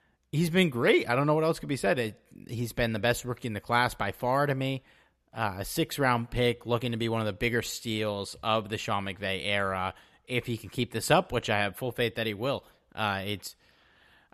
he's been great I don't know what else could be said it, he's been the best rookie in the class by far to me uh, a six round pick looking to be one of the bigger steals of the Sean McVay era if he can keep this up which I have full faith that he will uh it's